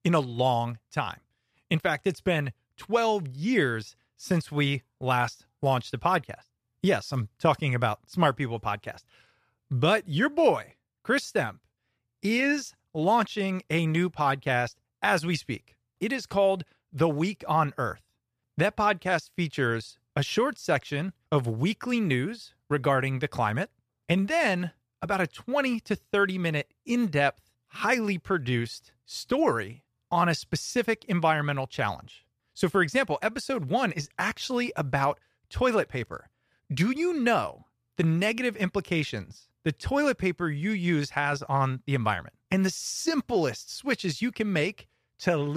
in a long time. In fact, it's been 12 years since we last launched a podcast. Yes, I'm talking about Smart People Podcast. But your boy, Chris Stemp, is launching a new podcast as we speak. It is called The Week on Earth. That podcast features a short section of weekly news regarding the climate and then about a 20 to 30 minute in depth. Highly produced story on a specific environmental challenge. So, for example, episode one is actually about toilet paper. Do you know the negative implications the toilet paper you use has on the environment and the simplest switches you can make to